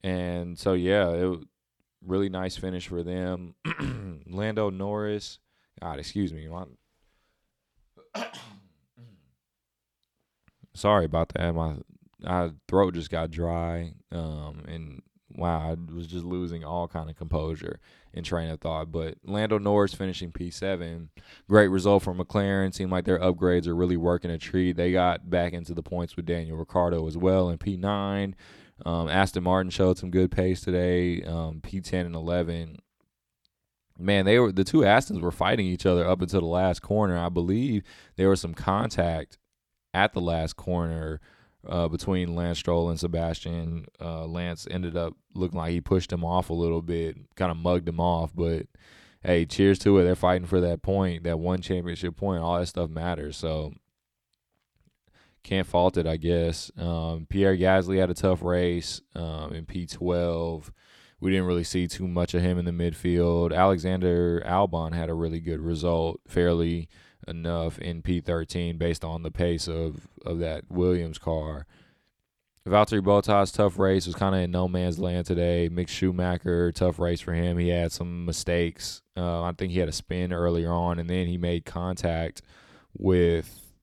and so, yeah, it Really nice finish for them. Lando Norris. God, excuse me. Sorry about that. My, my throat just got dry. Um, and wow, I was just losing all kind of composure and train of thought. But Lando Norris finishing P seven, great result for McLaren. Seemed like their upgrades are really working a treat. They got back into the points with Daniel Ricciardo as well in P nine um Aston Martin showed some good pace today um P10 and 11 man they were the two Astons were fighting each other up until the last corner I believe there was some contact at the last corner uh between Lance Stroll and Sebastian uh Lance ended up looking like he pushed him off a little bit kind of mugged him off but hey cheers to it they're fighting for that point that one championship point all that stuff matters so can't fault it, I guess. Um, Pierre Gasly had a tough race um, in P12. We didn't really see too much of him in the midfield. Alexander Albon had a really good result, fairly enough in P13 based on the pace of, of that Williams car. Valtteri Bottas' tough race was kind of in no man's land today. Mick Schumacher, tough race for him. He had some mistakes. Uh, I think he had a spin earlier on, and then he made contact with